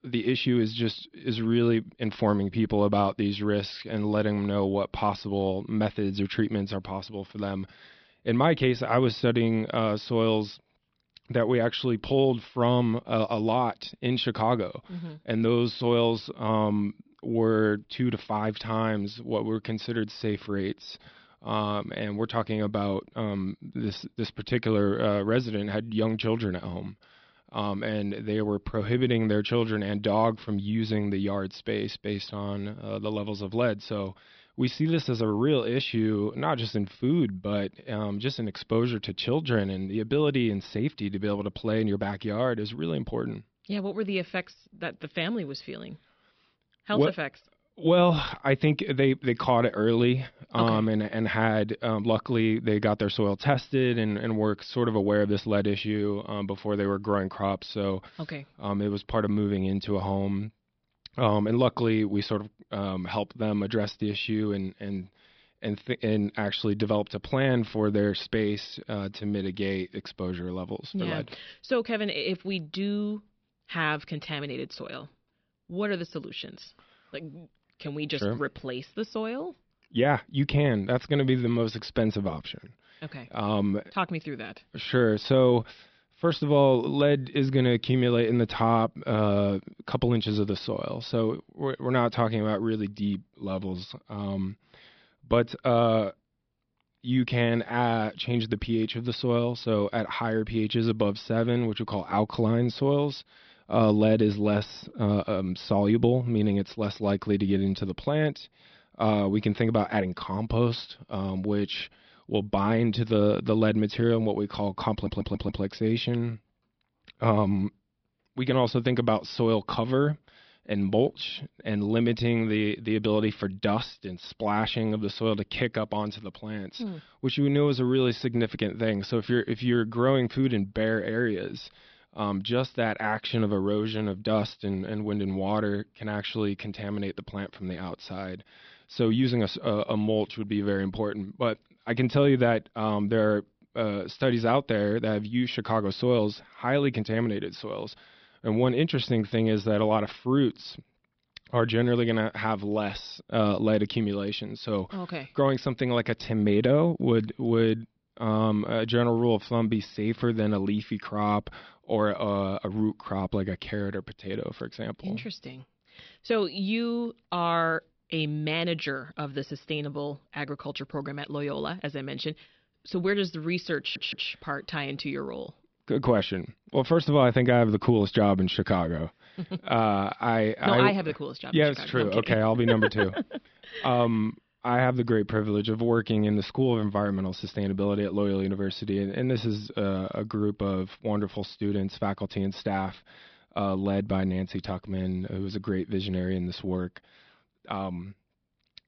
the issue is just is really informing people about these risks and letting them know what possible methods or treatments are possible for them. In my case, I was studying uh, soils that we actually pulled from a, a lot in Chicago, mm-hmm. and those soils. Um, were two to five times what were considered safe rates. Um, and we're talking about um, this, this particular uh, resident had young children at home. Um, and they were prohibiting their children and dog from using the yard space based on uh, the levels of lead. So we see this as a real issue, not just in food, but um, just in exposure to children. And the ability and safety to be able to play in your backyard is really important. Yeah. What were the effects that the family was feeling? Health what, effects? Well, I think they, they caught it early um, okay. and, and had, um, luckily, they got their soil tested and, and were sort of aware of this lead issue um, before they were growing crops. So okay, um, it was part of moving into a home. Um, and luckily, we sort of um, helped them address the issue and, and, and, th- and actually developed a plan for their space uh, to mitigate exposure levels for yeah. lead. So, Kevin, if we do have contaminated soil, what are the solutions? Like can we just sure. replace the soil? Yeah, you can. That's going to be the most expensive option. Okay. Um talk me through that. Sure. So, first of all, lead is going to accumulate in the top uh couple inches of the soil. So, we're not talking about really deep levels. Um, but uh you can uh change the pH of the soil. So, at higher pHs above 7, which we call alkaline soils, uh, lead is less uh, um, soluble meaning it's less likely to get into the plant. Uh, we can think about adding compost, um, which will bind to the, the lead material and what we call complexation. Um, we can also think about soil cover and mulch and limiting the, the ability for dust and splashing of the soil to kick up onto the plants, mm. which we know is a really significant thing. So if you're if you're growing food in bare areas um, just that action of erosion of dust and, and wind and water can actually contaminate the plant from the outside. So using a, a, a mulch would be very important. But I can tell you that um, there are uh, studies out there that have used Chicago soils, highly contaminated soils. And one interesting thing is that a lot of fruits are generally going to have less uh, lead accumulation. So okay. growing something like a tomato would would. Um, A general rule of thumb be safer than a leafy crop or a, a root crop like a carrot or potato, for example. Interesting. So, you are a manager of the sustainable agriculture program at Loyola, as I mentioned. So, where does the research part tie into your role? Good question. Well, first of all, I think I have the coolest job in Chicago. uh, I, no, I, I have the coolest job yeah, in Chicago. Yeah, it's true. Okay. okay, I'll be number two. um, I have the great privilege of working in the School of Environmental Sustainability at Loyola University, and, and this is a, a group of wonderful students, faculty, and staff, uh, led by Nancy Tuckman, who is a great visionary in this work. Um,